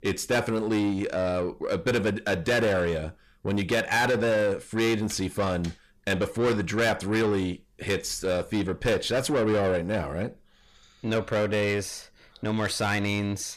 it's definitely uh, a bit of a, a dead area when you get out of the free agency fund and before the draft really hits uh, fever pitch that's where we are right now right no pro days no more signings